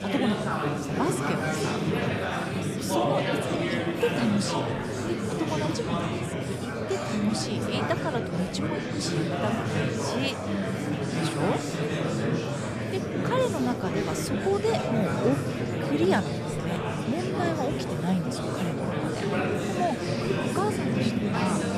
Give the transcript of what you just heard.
男の子なんだけどさバスケをさその別に行って楽しい。で、お友達も大好き。行って楽しい。だから土日も行くし、やめたくないし。でしょで、彼の中ではそこでもうクリアなんだよね。問題は起きてないんですよ、彼の中で。でも、お母さんとしては